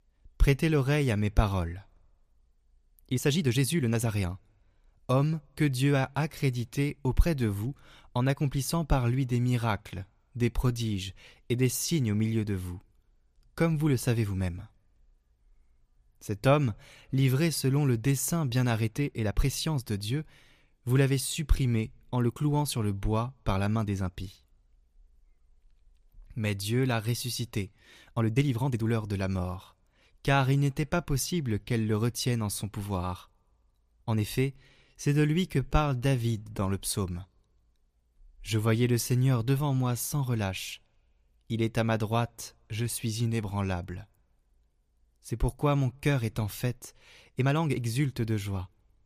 Prêtez l'oreille à mes paroles. Il s'agit de Jésus le Nazaréen, homme que Dieu a accrédité auprès de vous en accomplissant par lui des miracles, des prodiges et des signes au milieu de vous. Comme vous le savez vous-même. Cet homme, livré selon le dessein bien arrêté et la prescience de Dieu, vous l'avez supprimé en le clouant sur le bois par la main des impies. Mais Dieu l'a ressuscité en le délivrant des douleurs de la mort, car il n'était pas possible qu'elle le retienne en son pouvoir. En effet, c'est de lui que parle David dans le psaume. Je voyais le Seigneur devant moi sans relâche, il est à ma droite, je suis inébranlable. C'est pourquoi mon cœur est en fête, et ma langue exulte de joie.